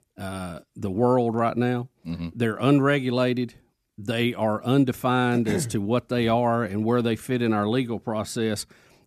the world right now. Mm -hmm. They're unregulated, they are undefined as to what they are and where they fit in our legal process.